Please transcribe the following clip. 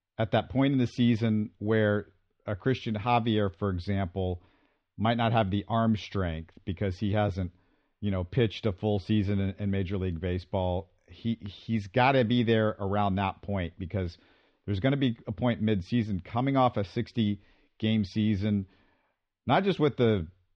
at that point in the season where a Christian Javier, for example, might not have the arm strength because he hasn't you know pitched a full season in major league baseball he, he's got to be there around that point because there's going to be a point mid-season coming off a 60 game season not just with the